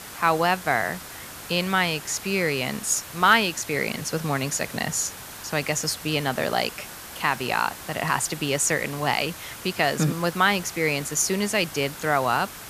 However, in my experience, my experience with morning sickness, so I guess this would be another like, caveat that it has to be a certain way because with my experience as soon as i did throw up